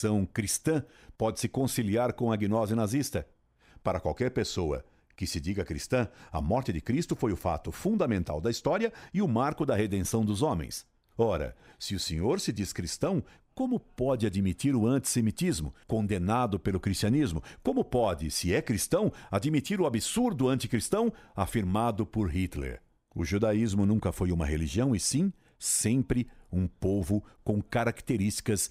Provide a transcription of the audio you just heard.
cristã pode se conciliar com a gnose nazista? Para qualquer pessoa, que se diga cristã, a morte de Cristo foi o fato fundamental da história e o marco da redenção dos homens. Ora, se o senhor se diz cristão, como pode admitir o antissemitismo, condenado pelo cristianismo? Como pode, se é cristão, admitir o absurdo anticristão, afirmado por Hitler? O judaísmo nunca foi uma religião e sim, sempre um povo com características